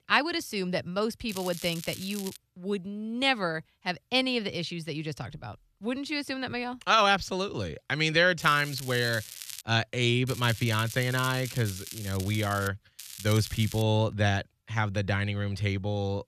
I would assume that most people would think that you would never have any of the issues that you just talked about wouldn't you assume that Miguel? Oh, absolutely. I mean, there are times where uh, Abe, my fiance and I, because you know we are those people that have the dining room table